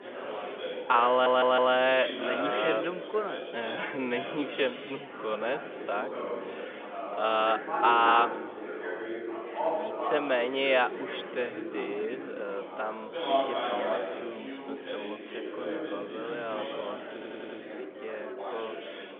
ale není všem konec. Uh, není všem konec tak a, a víceméně já už tehdy tam si tě pamatuju, my jsme se moc jako nebavili, mm-hmm. ale pamatuju si tě jako